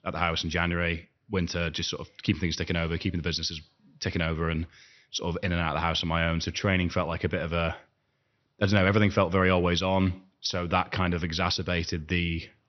at the house in january Winter, just sort of keeping things ticking over, keeping the businesses ticking over, and sort of in and out of the house on my own. So, training felt like a bit of a, I don't know, everything felt very always on. So, that kind of exacerbated the